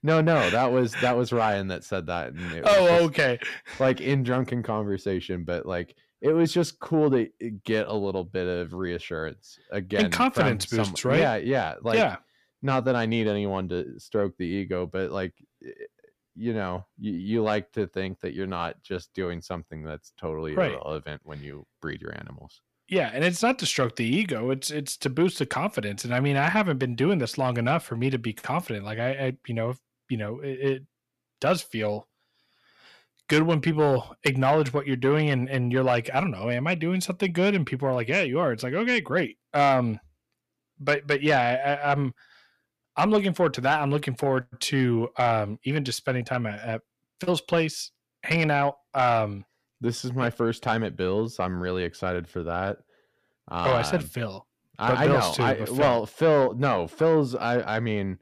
no, no, that was that was Ryan that said that. And it was oh, just, okay, like in drunken conversation, but like, it was just cool to get a little bit of reassurance again, and confidence some... boosts, right? Yeah, yeah, like, yeah. Not that I need anyone to stroke the ego, but like. It, you know, you, you like to think that you're not just doing something that's totally right. irrelevant when you breed your animals. Yeah, and it's not to stroke the ego, it's it's to boost the confidence. And I mean, I haven't been doing this long enough for me to be confident. Like I I you know, if, you know, it, it does feel good when people acknowledge what you're doing and, and you're like, I don't know, am I doing something good? And people are like, Yeah, you are. It's like, okay, great. Um but but yeah, I I'm i'm looking forward to that i'm looking forward to um, even just spending time at, at phil's place hanging out um, this is my first time at bill's i'm really excited for that um, oh i said phil I, I know too, I, phil. well phil no phil's i, I mean